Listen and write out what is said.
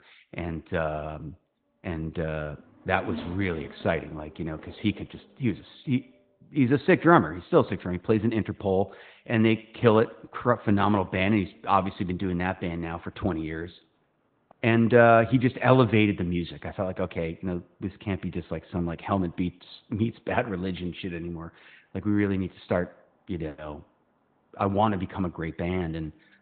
and um and uh that was really exciting like you know cuz he could just he was a he, he's a sick drummer he's still a sick drummer he plays in interpol and they kill it Cor- phenomenal band and he's obviously been doing that band now for 20 years and uh he just elevated the music i felt like okay you know this can't be just like some like helmet beats meets bad religion shit anymore like we really need to start you know i want to become a great band and